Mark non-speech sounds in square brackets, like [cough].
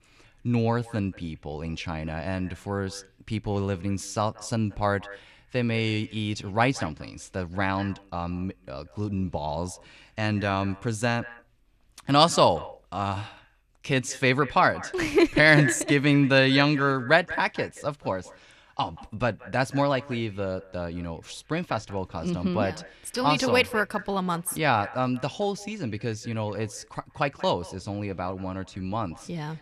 northern people in China. And for people living in southern part, they may eat rice dumplings, the round um, uh, gluten balls, and um, present. And also, uh, kids' favorite part [laughs] parents giving the younger red packets, of course. Oh, but that's more likely the, the you know, spring festival custom. Mm-hmm, but yeah. still need also, to wait for a couple of months. Yeah. Um, the whole season because, you know, it's qu- quite close. It's only about one or two months. Yeah.